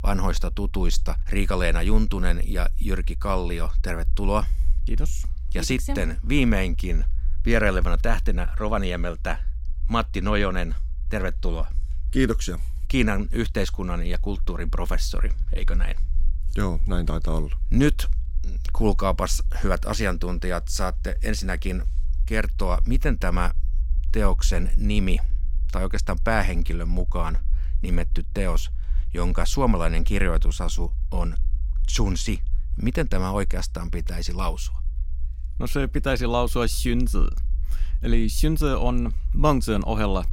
vanhoista tutuista, Riikaleena Juntunen ja Jyrki Kallio, tervetuloa. Kiitos. Ja Kiitoksia. sitten viimeinkin viereilevänä tähtenä Rovaniemeltä Matti Nojonen, tervetuloa. Kiitoksia. Kiinan yhteiskunnan ja kulttuurin professori, eikö näin? Joo, näin taitaa olla. Nyt kuulkaapas, hyvät asiantuntijat, saatte ensinnäkin kertoa, miten tämä teoksen nimi, tai oikeastaan päähenkilön mukaan nimetty teos, jonka suomalainen kirjoitusasu on tsunsi. Miten tämä oikeastaan pitäisi lausua? No se pitäisi lausua xunzi. Eli xunzi on Mengzhen ohella